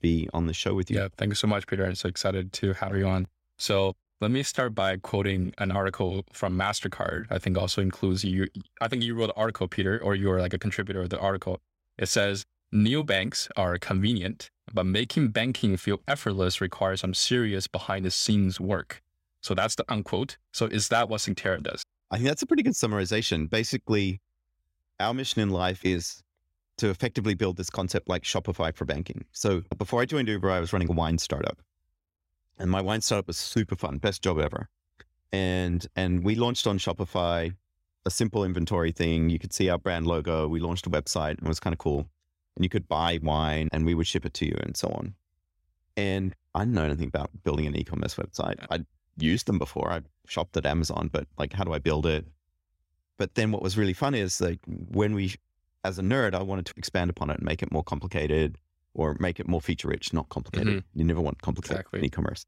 be on the show with you. Yeah, thank you so much, Peter. I'm so excited to have you on. So let me start by quoting an article from MasterCard. I think also includes you I think you wrote an article, Peter, or you're like a contributor of the article. It says new banks are convenient, but making banking feel effortless requires some serious behind the scenes work. So that's the unquote. So is that what Synctera does? I think that's a pretty good summarization. Basically, our mission in life is to effectively build this concept like Shopify for banking. So before I joined Uber, I was running a wine startup. And my wine startup was super fun, best job ever. And and we launched on Shopify a simple inventory thing. You could see our brand logo. We launched a website and it was kind of cool. And you could buy wine and we would ship it to you and so on. And I didn't know anything about building an e-commerce website. I'd used them before. I'd shopped at Amazon, but like how do I build it? But then what was really fun is like when we as a nerd, I wanted to expand upon it and make it more complicated. Or make it more feature rich, not complicated. Mm-hmm. You never want complicated e exactly. commerce.